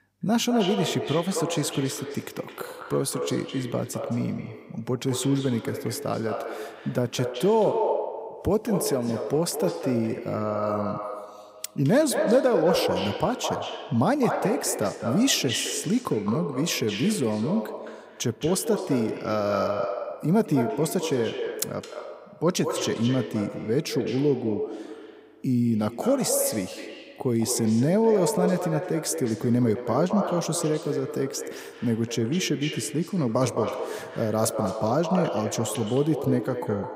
Znaš, ono vidiš i profesor će iskoristiti TikTok, profesor će izbaciti meme, počeli su užbenike to da će to potencijalno postati, uh, i ne, ne da je loše, da pače, manje teksta, više slikovnog, više vizualnog, će postati, uh, imati, uh, početi će imati veću ulogu i na korist svih koji se ne vole oslanjati na tekst ili koji nemaju pažnju, kao što si rekao za tekst, nego će više biti slikovno, baš zbog raspona pažnje, ali će osloboditi nekako